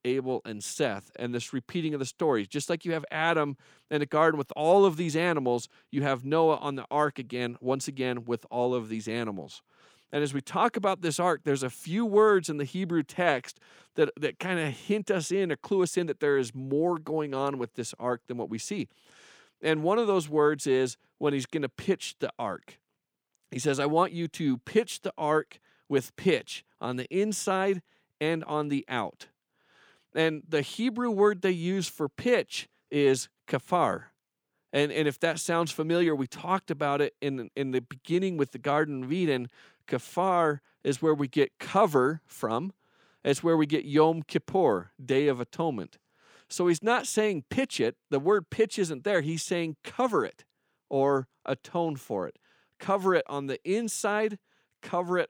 Abel, and Seth. And this repeating of the story. Just like you have Adam in the garden with all of these animals, you have Noah on the ark again, once again, with all of these animals. And as we talk about this ark, there's a few words in the Hebrew text that, that kind of hint us in or clue us in that there is more going on with this ark than what we see. And one of those words is when he's going to pitch the ark. He says, I want you to pitch the ark with pitch on the inside and on the out. And the Hebrew word they use for pitch is kafar. And, and if that sounds familiar, we talked about it in, in the beginning with the Garden of Eden. Kafar is where we get cover from, it's where we get Yom Kippur, Day of Atonement. So, he's not saying pitch it. The word pitch isn't there. He's saying cover it or atone for it. Cover it on the inside, cover it